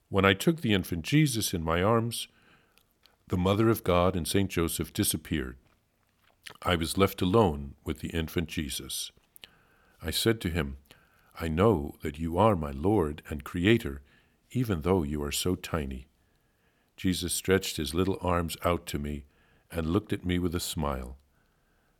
When I took the infant Jesus in my arms, the Mother of God and St. Joseph disappeared. I was left alone with the infant Jesus. I said to him, I know that you are my Lord and Creator, even though you are so tiny. Jesus stretched his little arms out to me and looked at me with a smile.